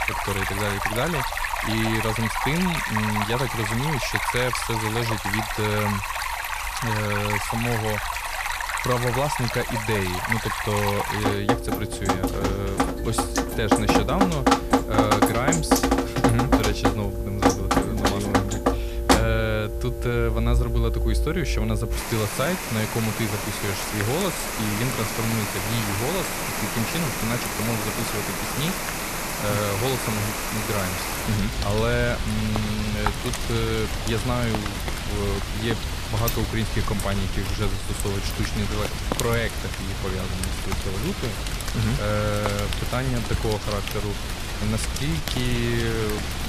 актора і, і так далі. І разом з тим я так розумію, що це все залежить від самого. Правовласника ідеї, ну тобто, як це працює? Ось теж нещодавно Grimes, угу. До речі, знову будемо згадувати на маска, мабуть. Тут вона зробила таку історію, що вона запустила сайт, на якому ти записуєш свій голос, і він трансформується в її голос. І таким чином ти, начебто, можеш записувати пісні угу. голосом Grimes. Угу. Але м- м- тут я знаю, в- є. Багато українських компаній, які вже застосовують штучний інтелект в проєктах, які пов'язані з криптовалютою. Uh-huh. E, питання такого характеру: наскільки